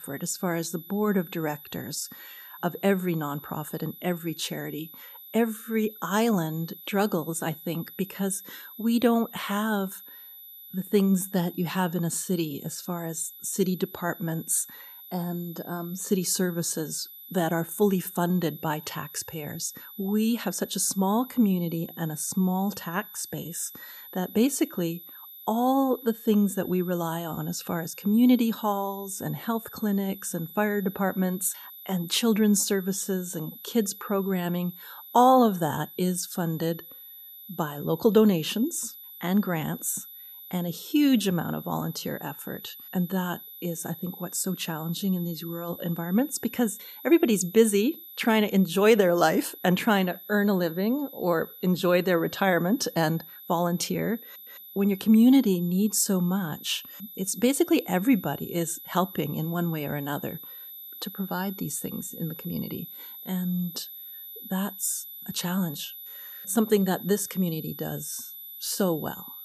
as far as the board of directors of every nonprofit and every charity, every island struggles, I think, because we don't have the things that you have in a city, as far as city departments and um, city services that are fully funded by taxpayers. We have such a small community and a small tax base that basically all the things that we rely on, as far as community halls and health clinics and fire departments and children's services and kids' programming, all of that is funded by local donations and grants. And a huge amount of volunteer effort. And that is, I think, what's so challenging in these rural environments because everybody's busy trying to enjoy their life and trying to earn a living or enjoy their retirement and volunteer. When your community needs so much, it's basically everybody is helping in one way or another to provide these things in the community. And that's a challenge, something that this community does so well